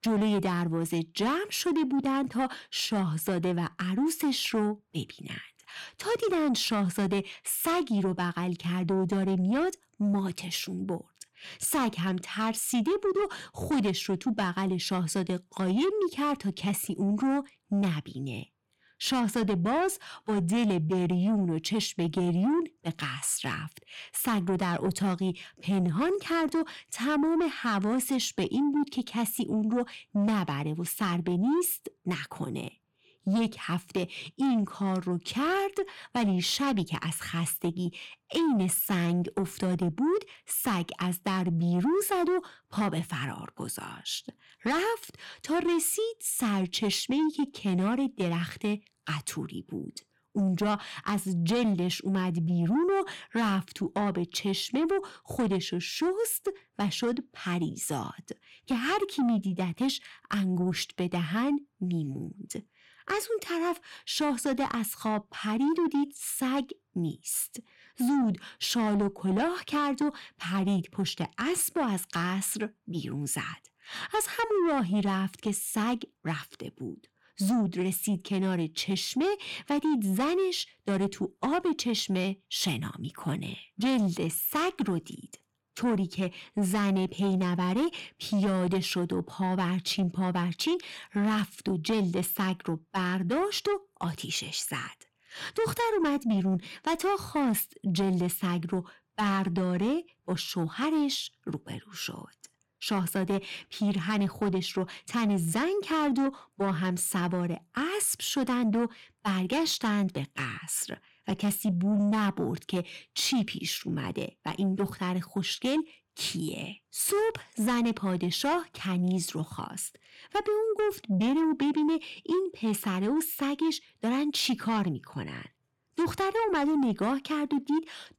جلوی دروازه جمع شده بودند تا شاهزاده و عروسش رو ببینند تا دیدند شاهزاده سگی رو بغل کرده و داره میاد ماتشون برد سگ هم ترسیده بود و خودش رو تو بغل شاهزاده قایم می کرد تا کسی اون رو نبینه. شاهزاده باز با دل بریون و چشم گریون به قصر رفت. سگ رو در اتاقی پنهان کرد و تمام حواسش به این بود که کسی اون رو نبره و سر به نیست نکنه. یک هفته این کار رو کرد ولی شبی که از خستگی عین سنگ افتاده بود سگ از در بیرون زد و پا به فرار گذاشت رفت تا رسید سرچشمه ای که کنار درخت قطوری بود اونجا از جلدش اومد بیرون و رفت تو آب چشمه و خودشو شست و شد پریزاد که هر کی میدیدتش انگشت به دهن میموند. از اون طرف شاهزاده از خواب پرید و دید سگ نیست زود شال و کلاه کرد و پرید پشت اسب و از قصر بیرون زد از همون راهی رفت که سگ رفته بود زود رسید کنار چشمه و دید زنش داره تو آب چشمه شنا میکنه جلد سگ رو دید طوری که زن پی پیاده شد و پاورچین پاورچین رفت و جلد سگ رو برداشت و آتیشش زد دختر اومد بیرون و تا خواست جلد سگ رو برداره با شوهرش روبرو شد شاهزاده پیرهن خودش رو تن زن کرد و با هم سوار اسب شدند و برگشتند به قصر و کسی بو نبرد که چی پیش رو اومده و این دختر خوشگل کیه؟ صبح زن پادشاه کنیز رو خواست و به اون گفت بره و ببینه این پسره و سگش دارن چی کار میکنن. دختره اومد و نگاه کرد و دید